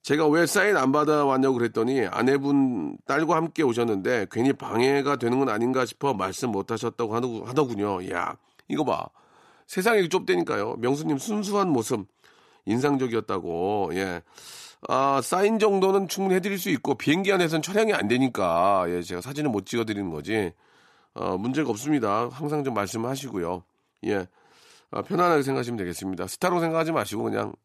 제가 왜 사인 안 받아 왔냐고 그랬더니 아내분 딸과 함께 오셨는데 괜히 방해가 되는 건 아닌가 싶어 말씀 못 하셨다고 하더군요. 야 이거 봐 세상이 에 좁대니까요. 명수님 순수한 모습 인상적이었다고 예아 사인 정도는 충분히 해드릴 수 있고 비행기 안에서는 촬영이 안 되니까 예 제가 사진을 못 찍어드리는 거지 어 문제가 없습니다. 항상 좀 말씀하시고요 예. 편안하게 생각하시면 되겠습니다. 스타로 생각하지 마시고, 그냥,